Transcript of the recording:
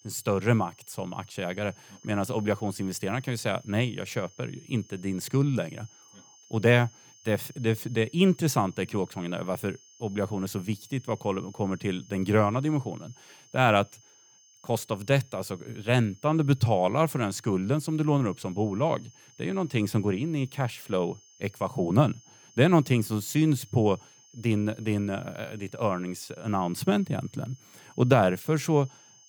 en större makt som aktieägare. Mm. Medan obligationsinvesterarna kan ju säga, nej, jag köper ju inte din skuld längre. Mm. Och det, det, det, det intressanta i kråksången, där, varför obligationer är så viktigt vad kol- kommer till den gröna dimensionen, det är att cost of detta, alltså räntan du betalar för den skulden som du lånar upp som bolag, det är ju någonting som går in i cashflow-ekvationen. Det är någonting som syns på din, din, äh, ditt earnings announcement egentligen. Och därför så,